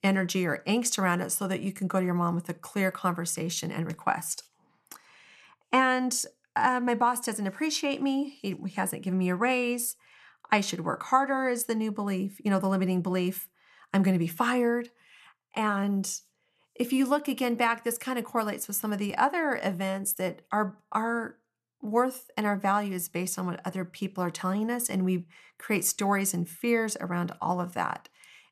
energy, or angst around it so that you can go to your mom with a clear conversation and request. And uh, my boss doesn't appreciate me. He, He hasn't given me a raise. I should work harder, is the new belief, you know, the limiting belief. I'm going to be fired. And if you look again back, this kind of correlates with some of the other events that our our worth and our value is based on what other people are telling us, and we create stories and fears around all of that.